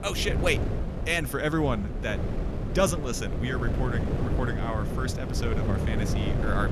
oh shit wait and for everyone that doesn't listen we are reporting recording our first episode of our fantasy or our